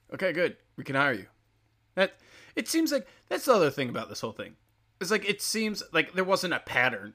Okay, good. We can hire you. That It seems like. That's the other thing about this whole thing. It's like, it seems like there wasn't a pattern.